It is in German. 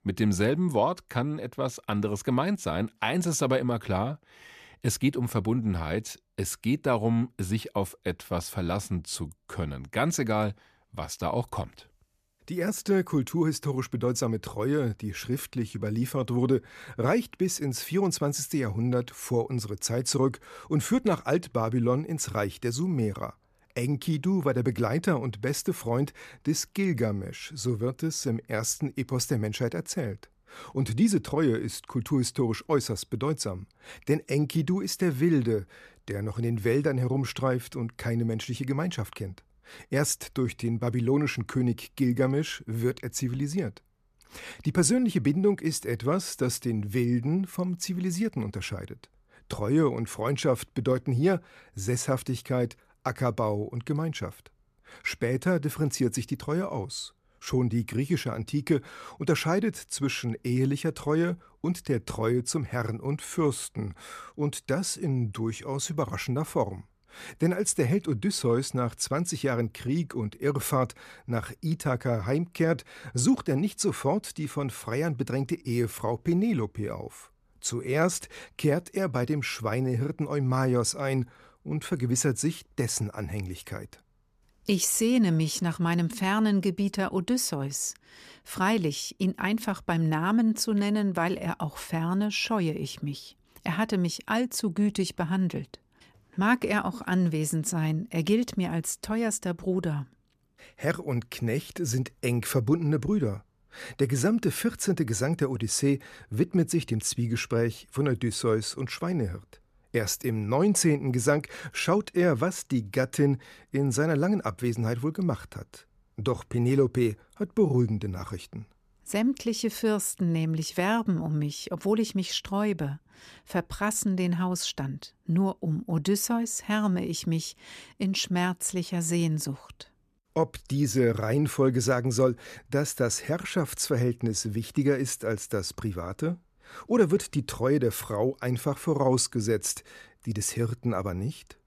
Mit demselben Wort kann etwas anderes gemeint sein. Eins ist aber immer klar, es geht um Verbundenheit, es geht darum, sich auf etwas verlassen zu können, ganz egal, was da auch kommt. Die erste kulturhistorisch bedeutsame Treue, die schriftlich überliefert wurde, reicht bis ins 24. Jahrhundert vor unserer Zeit zurück und führt nach Altbabylon ins Reich der Sumerer. Enkidu war der Begleiter und beste Freund des Gilgamesch, so wird es im ersten Epos der Menschheit erzählt. Und diese Treue ist kulturhistorisch äußerst bedeutsam. Denn Enkidu ist der Wilde, der noch in den Wäldern herumstreift und keine menschliche Gemeinschaft kennt. Erst durch den babylonischen König Gilgamesch wird er zivilisiert. Die persönliche Bindung ist etwas, das den Wilden vom Zivilisierten unterscheidet. Treue und Freundschaft bedeuten hier Sesshaftigkeit, Ackerbau und Gemeinschaft. Später differenziert sich die Treue aus. Schon die griechische Antike unterscheidet zwischen ehelicher Treue und der Treue zum Herrn und Fürsten, und das in durchaus überraschender Form. Denn als der Held Odysseus nach 20 Jahren Krieg und Irrfahrt nach Ithaka heimkehrt, sucht er nicht sofort die von Freiern bedrängte Ehefrau Penelope auf. Zuerst kehrt er bei dem Schweinehirten Eumaios ein und vergewissert sich dessen Anhänglichkeit. Ich sehne mich nach meinem fernen Gebieter Odysseus. Freilich, ihn einfach beim Namen zu nennen, weil er auch ferne scheue ich mich. Er hatte mich allzu gütig behandelt. Mag er auch anwesend sein, er gilt mir als teuerster Bruder. Herr und Knecht sind eng verbundene Brüder. Der gesamte 14. Gesang der Odyssee widmet sich dem Zwiegespräch von Odysseus und Schweinehirt. Erst im 19. Gesang schaut er, was die Gattin in seiner langen Abwesenheit wohl gemacht hat. Doch Penelope hat beruhigende Nachrichten. Sämtliche Fürsten nämlich werben um mich, obwohl ich mich sträube, verprassen den Hausstand, nur um Odysseus härme ich mich in schmerzlicher Sehnsucht. Ob diese Reihenfolge sagen soll, dass das Herrschaftsverhältnis wichtiger ist als das Private? Oder wird die Treue der Frau einfach vorausgesetzt, die des Hirten aber nicht?